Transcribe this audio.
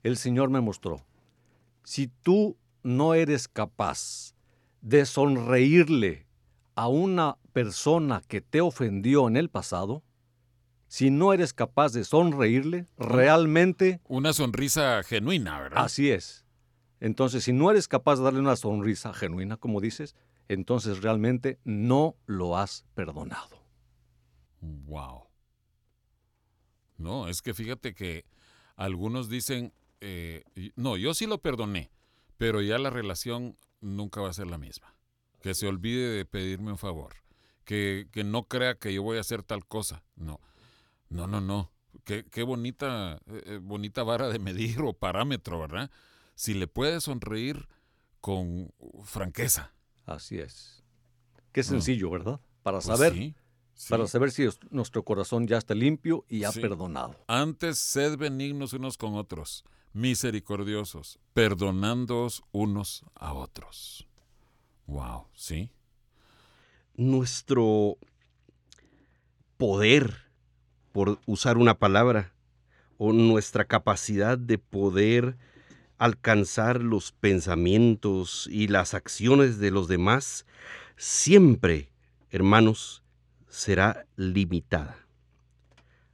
El Señor me mostró, si tú no eres capaz de sonreírle a una persona que te ofendió en el pasado, si no eres capaz de sonreírle realmente... Una sonrisa genuina, ¿verdad? Así es. Entonces, si no eres capaz de darle una sonrisa genuina, como dices, entonces realmente no lo has perdonado. Wow. No, es que fíjate que algunos dicen... Eh, no, yo sí lo perdoné, pero ya la relación nunca va a ser la misma. Que se olvide de pedirme un favor. Que, que no crea que yo voy a hacer tal cosa. No. No, no, no. Qué, qué bonita, eh, bonita vara de medir o parámetro, ¿verdad? Si le puede sonreír con franqueza. Así es. Qué sencillo, ¿verdad? Para, pues saber, sí, sí. para saber si es, nuestro corazón ya está limpio y ha sí. perdonado. Antes sed benignos unos con otros. Misericordiosos, perdonándoos unos a otros. Wow, ¿sí? Nuestro poder, por usar una palabra, o nuestra capacidad de poder alcanzar los pensamientos y las acciones de los demás, siempre, hermanos, será limitada.